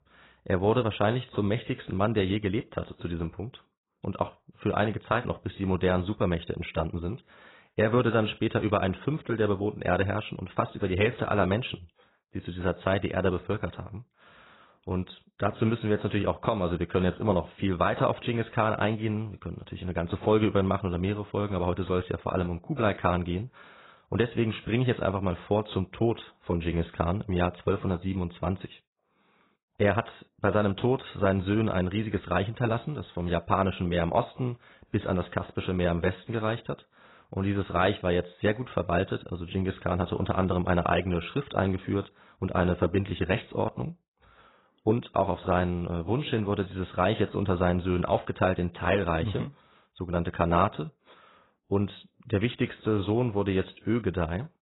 er wurde wahrscheinlich zum mächtigsten Mann, der je gelebt hatte zu diesem Punkt und auch für einige Zeit noch, bis die modernen Supermächte entstanden sind. Er würde dann später über ein Fünftel der bewohnten Erde herrschen und fast über die Hälfte aller Menschen, die zu dieser Zeit die Erde bevölkert haben. Und dazu müssen wir jetzt natürlich auch kommen. Also wir können jetzt immer noch viel weiter auf Genghis Khan eingehen. Wir können natürlich eine ganze Folge über ihn machen oder mehrere Folgen, aber heute soll es ja vor allem um Kublai Khan gehen. Und deswegen springe ich jetzt einfach mal vor zum Tod von Genghis Khan im Jahr 1227. Er hat bei seinem Tod seinen Söhnen ein riesiges Reich hinterlassen, das vom japanischen Meer im Osten bis an das kaspische Meer im Westen gereicht hat. Und dieses Reich war jetzt sehr gut verwaltet. Also Genghis Khan hatte unter anderem eine eigene Schrift eingeführt und eine verbindliche Rechtsordnung. Und auch auf seinen Wunsch hin wurde dieses Reich jetzt unter seinen Söhnen aufgeteilt in Teilreiche, mhm. sogenannte Kanate. Und der wichtigste Sohn wurde jetzt Ögedei.